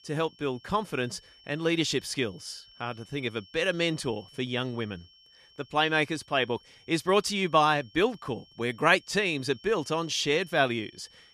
to help build confidence and leadership skills. Hard to think of a better mentor for young women the playmakers playbook is brought to you by buildcorp where great teams are built on shared values